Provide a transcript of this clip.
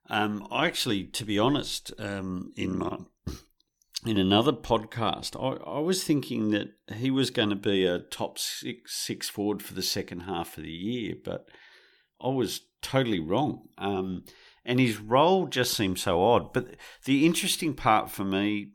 um I actually, to be honest, um in my in another podcast, I, I was thinking that he was gonna be a top six six forward for the second half of the year, but I was totally wrong, um, and his role just seems so odd. But the interesting part for me,